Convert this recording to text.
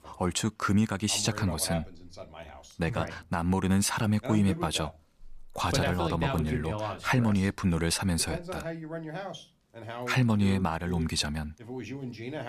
얼추 금이 가기 시작한 것은 내가 남모르는 사람의 꼬임에 빠져 과자를 얻어먹은 일로 할머니의 분노를 사면서였다. 할머니의 말을 옮기자면